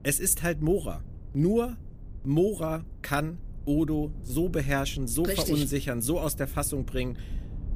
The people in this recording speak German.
es ist halt Mora. Nur Mora kann Odo so beherrschen, so Richtig. verunsichern, so aus der Fassung bringen